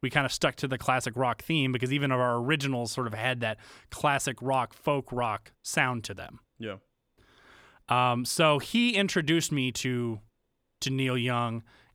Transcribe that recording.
we kind of stuck to the classic rock theme because even of our originals sort of had that classic rock folk rock sound to them. Yeah. Um. So he introduced me to to Neil Young,